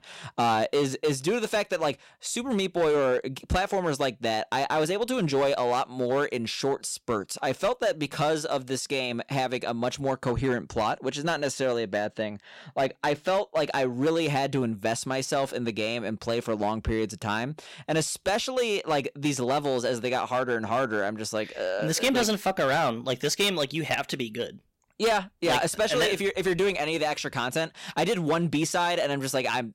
is is due to the fact that, like, Super Meat Boy or platformers like that, I I was able to enjoy a lot more in short spurts. I felt that because of this game having a much more coherent plot, which is not necessarily a bad thing, like, I felt like I really had to invest myself in the game and play for long periods of time. And especially, like, these levels as they got harder and harder, I'm just like. uh, This game doesn't fuck around. Like, this game, like, you have to be good. Yeah, yeah, like, especially then, if you if you're doing any of the extra content. I did one B-side and I'm just like I'm